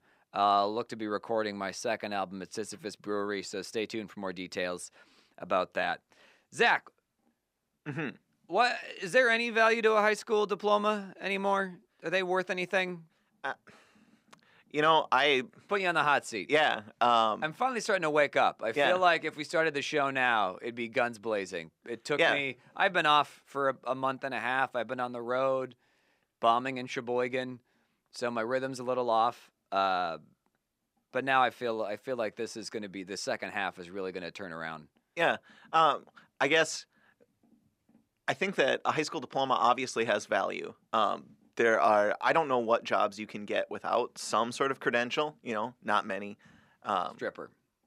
uh, I'll look to be recording my second album at Sisyphus Brewery. So stay tuned for more details about that. Zach, mm-hmm. what is there any value to a high school diploma anymore? Are they worth anything? Uh, you know, I. Put you on the hot seat. Yeah. Um, I'm finally starting to wake up. I yeah. feel like if we started the show now, it'd be guns blazing. It took yeah. me. I've been off for a, a month and a half. I've been on the road, bombing in Sheboygan. So my rhythm's a little off. Uh, but now I feel, I feel like this is going to be the second half is really going to turn around. Yeah. Um, I guess I think that a high school diploma obviously has value. Um, there are. I don't know what jobs you can get without some sort of credential. You know, not many. Um, Stripper.